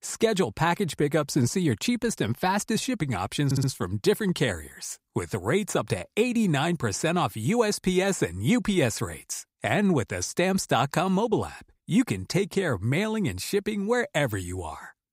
Schedule package pickups and see your cheapest and fastest shipping options from different carriers. With rates up to 89% off USPS and UPS rates. And with the Stamps.com mobile app, you can take care of mailing and shipping wherever you are.